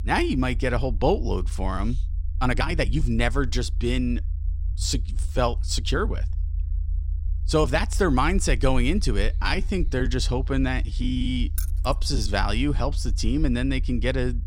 now you might get a whole boatload for him on a guy that you've never just been felt secure with so if that's their mindset going into it i think they're just hoping that he Ups his value, helps the team, and then they can get a